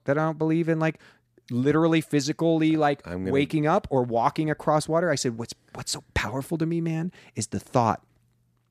That I don't believe in like literally, physically, like I'm gonna- waking up or walking across water. I said, what's what's so powerful to me, man, is the thought